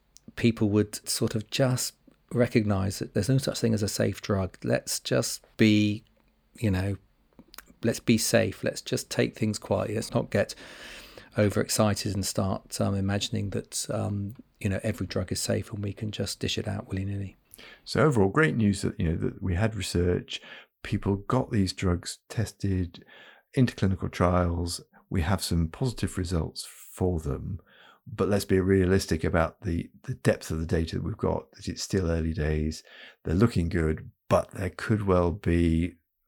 people would sort of just recognise that there's no such thing as a safe drug. Let's just be, you know, let's be safe. Let's just take things quietly. Let's not get overexcited and start um, imagining that um, you know every drug is safe and we can just dish it out willy-nilly so overall great news that you know that we had research people got these drugs tested into clinical trials we have some positive results for them but let's be realistic about the the depth of the data that we've got that it's still early days they're looking good but there could well be